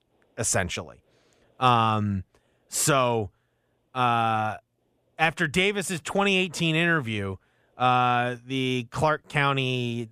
essentially. Um, so, uh, after Davis's 2018 interview, uh, the Clark County